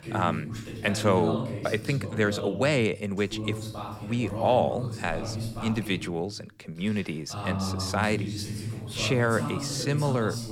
and so I think there's a way in which if we all, as individuals and communities and societies, Share a similar